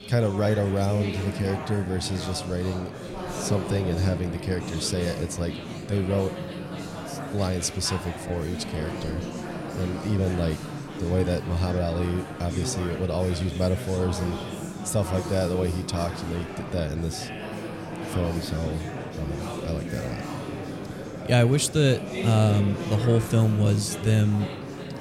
kind of write around the character versus just writing something and having the character say it. It's like they wrote lines specific for each character. And even like the way that Muhammad Ali obviously would always use metaphors and Stuff like that, the way he talked and they did that in this film, so um, I like that a lot. Yeah, I wish that um, the whole film was them